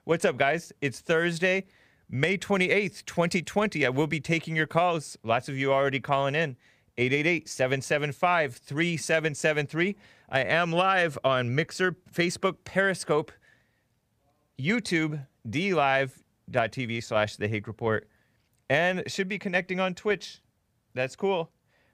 What's up, guys? It's Thursday. May twenty eighth, twenty twenty. I will be taking your calls. Lots of you already calling in. 888 775 3773 I am live on Mixer, Facebook, Periscope, YouTube, DLive.tv slash the hague Report. And should be connecting on Twitch. That's cool.